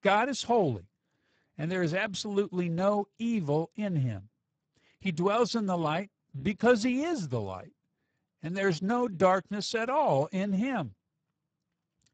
God is holy. And there is absolutely no evil in him. He dwells in the light because he is the light, and there is no darkness at all in him.